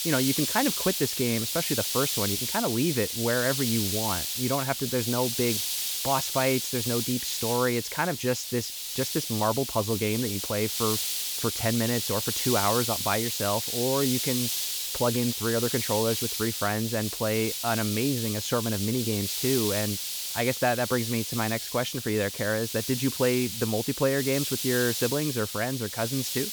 you know you can kind of quit this game especially the first one you can kind of leave it wherever you want you don't have to there's no big boss fights there's no deep story it's kind of just this just this marble puzzle game that you play for for 10 minutes or for 2 hours by yourself or you can plug in three other controllers with three friends and play an amazing assortment of mini games too and i guess that that brings me to my next question for you there kara is that did you play the multiplayer games with your siblings or friends or cousins too